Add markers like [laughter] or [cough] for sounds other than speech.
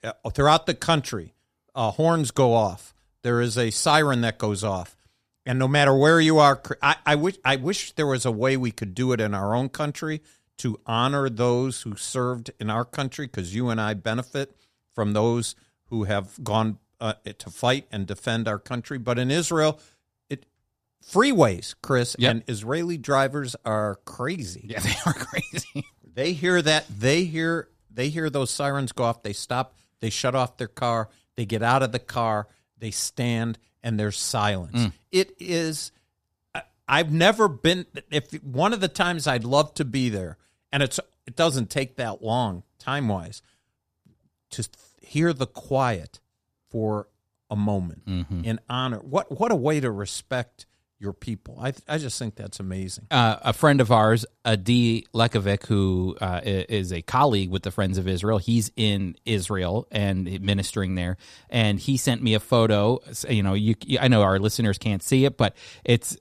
throughout the country, uh, horns go off. There is a siren that goes off. And no matter where you are, I, I wish I wish there was a way we could do it in our own country to honor those who served in our country because you and I benefit from those who have gone uh, to fight and defend our country. But in Israel, it freeways, Chris, yep. and Israeli drivers are crazy. Yeah, they are crazy. [laughs] they hear that. They hear they hear those sirens go off. They stop. They shut off their car. They get out of the car. They stand. And there's silence. Mm. It is. I, I've never been. If one of the times I'd love to be there, and it's it doesn't take that long time wise to th- hear the quiet for a moment mm-hmm. in honor. What what a way to respect your people I, th- I just think that's amazing uh, a friend of ours a d Lekovic who uh, is a colleague with the friends of israel he's in israel and ministering there and he sent me a photo so, you know you, i know our listeners can't see it but it's